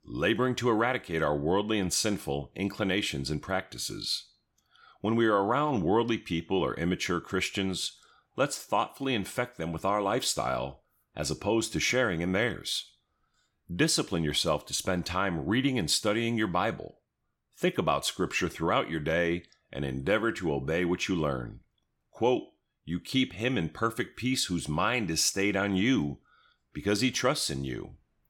laboring to eradicate our worldly and sinful inclinations and practices. When we are around worldly people or immature Christians, let's thoughtfully infect them with our lifestyle as opposed to sharing in theirs. Discipline yourself to spend time reading and studying your Bible. Think about Scripture throughout your day and endeavor to obey what you learn quote you keep him in perfect peace whose mind is stayed on you because he trusts in you